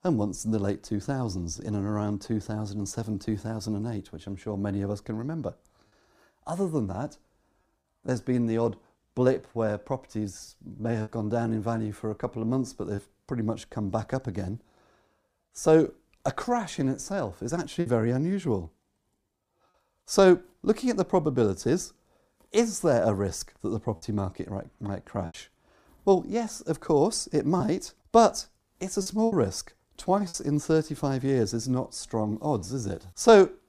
And once in the late 2000s, in and around 2007, 2008, which I'm sure many of us can remember. Other than that, there's been the odd blip where properties may have gone down in value for a couple of months, but they've pretty much come back up again. So, a crash in itself is actually very unusual. So, looking at the probabilities, is there a risk that the property market right, might crash? Well, yes, of course, it might, but it's a small risk twice in 35 years is not strong odds is it so